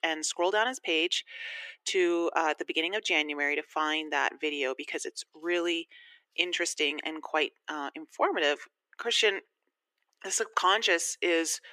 and scroll down his page to uh, at the beginning of January to find that video because it's really interesting and quite uh, informative. Christian, the subconscious is.